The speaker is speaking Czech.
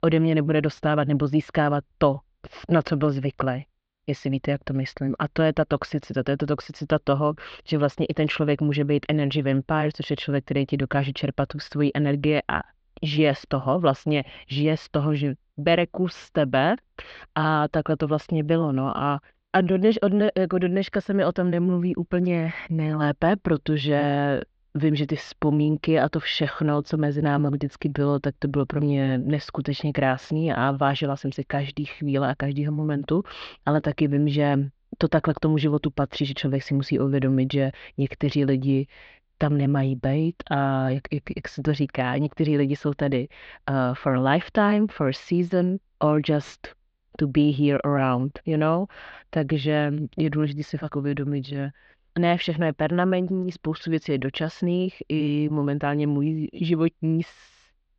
ode mě nebude dostávat nebo získávat to, na co byl zvyklý jestli víte, jak to myslím. A to je ta toxicita. To je ta toxicita toho, že vlastně i ten člověk může být energy vampire, což je člověk, který ti dokáže čerpat tu svoji energie a žije z toho, vlastně žije z toho, že bere kus z tebe a takhle to vlastně bylo. no A, a do, dneš- jako do dneška se mi o tom nemluví úplně nejlépe, protože Vím, že ty vzpomínky a to všechno, co mezi námi vždycky bylo, tak to bylo pro mě neskutečně krásný a vážila jsem si každý chvíle a každýho momentu. Ale taky vím, že to takhle k tomu životu patří, že člověk si musí uvědomit, že někteří lidi tam nemají být a jak, jak, jak se to říká, někteří lidi jsou tady uh, for a lifetime, for a season or just to be here around, you know. Takže je důležité si fakt uvědomit, že ne všechno je permanentní, spoustu věcí je dočasných, i momentálně můj životní